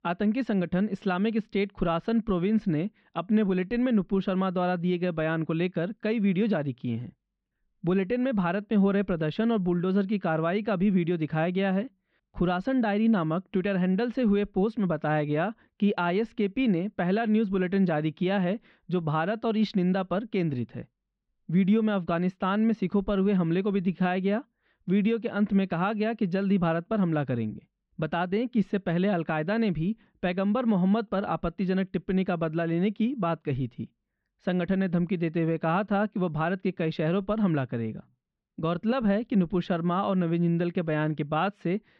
आतंकी संगठन Islamic state Khurasan province ने अपने बुलेटिन में नुपुर शर्मा द्वारा दिए गए बयान को लेकर कई वीडियो जारी किए हैं बुलेटिन में भारत में हो रहे प्रदर्शन और बुलडोजर की कार्रवाई का भी वीडियो दिखाया गया है खुरासन डायरी नामक ट्विटर हैंडल से हुए पोस्ट में बताया गया कि आईएसकेपी ने पहला न्यूज बुलेटिन जारी किया है जो भारत और निंदा पर केंद्रित है वीडियो में अफगानिस्तान में सिखों पर हुए हमले को भी दिखाया गया वीडियो के अंत में कहा गया कि जल्द ही भारत पर हमला करेंगे बता दें कि इससे पहले अलकायदा ने भी पैगम्बर मोहम्मद पर आपत्तिजनक टिप्पणी का बदला लेने की बात कही थी संगठन ने धमकी देते हुए कहा था कि वह भारत के कई शहरों पर हमला करेगा गौरतलब है कि नुपुर शर्मा और नवीन जिंदल के बयान के बाद से